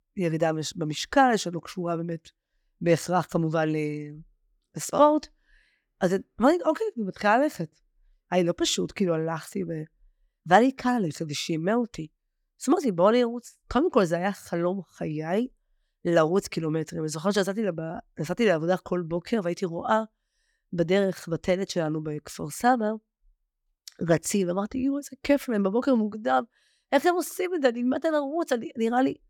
במשקל, שלא קשורה באמת, בהכרח כמובן לספורט, אז אמרתי, אוקיי, היא מתחילה ללכת. אני לא פשוט, כאילו הלכתי ו... והיה לי קל, אני חדשתי, זאת אומרת, בואו אני ארוץ. קודם כל, זה היה חלום חיי לרוץ קילומטרים. אני זוכר שנסעתי לעבודה כל בוקר, והייתי רואה בדרך, בטלד שלנו בכפר סבא, רצים, ואמרתי, יו, איזה כיף להם בבוקר מוקדם, איך הם עושים את זה, אני נלמדתם לרוץ, נראה לי...